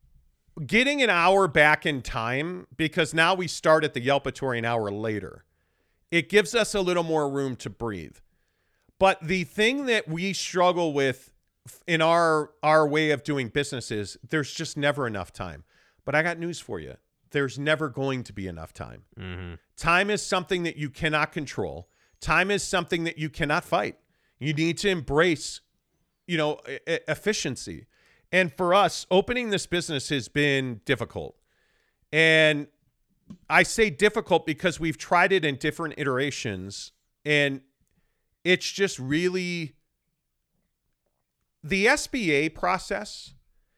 getting an hour back in time because now we start at the Yelpatory an hour later, it gives us a little more room to breathe. But the thing that we struggle with in our our way of doing business is there's just never enough time. But I got news for you: there's never going to be enough time. Mm-hmm. Time is something that you cannot control. Time is something that you cannot fight. You need to embrace, you know, efficiency. And for us, opening this business has been difficult. And I say difficult because we've tried it in different iterations and it's just really the SBA process